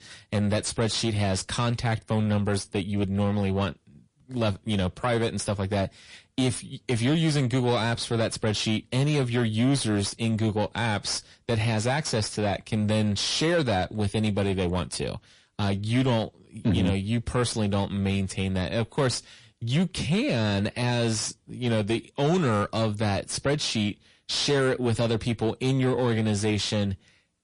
and that spreadsheet has contact phone numbers that you would normally want, left, you know, private and stuff like that, if, if you're using Google Apps for that spreadsheet, any of your users in Google Apps that has access to that can then share that with anybody they want to. Uh, you don't, mm-hmm. you know, you personally don't maintain that. And of course, you can, as you know, the owner of that spreadsheet, share it with other people in your organization